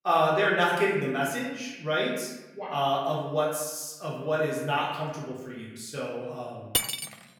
uh they're not getting the message right yeah. uh, of what's of what is not comfortable for you so um